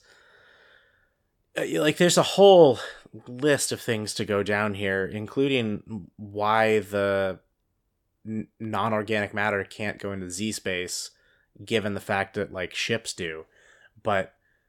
like there's a whole list of things to go down here, including why the non organic matter can't go into the Z space. Given the fact that, like, ships do, but